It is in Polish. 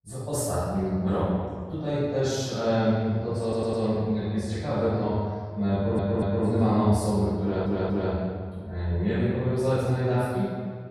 w ostatnim roku. Tutaj też to, co jest ciekawe, to porównywano osoby, które nie wykonują zalecanej dawki.